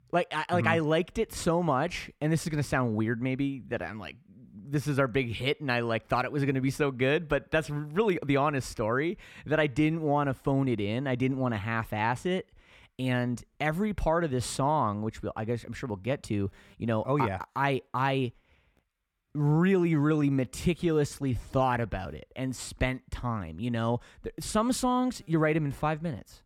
Like I, like mm-hmm. I liked it so much, and this is gonna sound weird, maybe that I'm like, this is our big hit, and I like thought it was gonna be so good. But that's really the honest story that I didn't want to phone it in. I didn't want to half ass it. And every part of this song, which we' we'll, I guess I'm sure we'll get to, you know, oh yeah, i I, I really really meticulously thought about it and spent time you know some songs you write them in 5 minutes